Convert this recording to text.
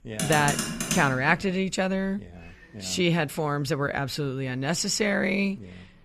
that counteracted each other yeah. Yeah. she had forms that were absolutely unnecessary yeah